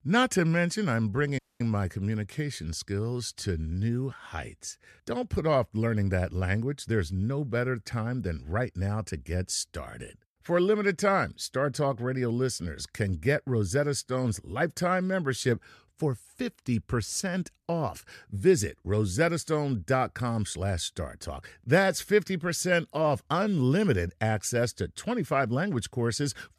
Not to mention, I'm bringing my communication skills to new heights. Don't put off learning that language. There's no better time than right now to get started. For a limited time, Star Talk Radio listeners can get Rosetta Stone's lifetime membership. For 50% off, visit rosettastone.com slash Talk. That's 50% off unlimited access to 25 language courses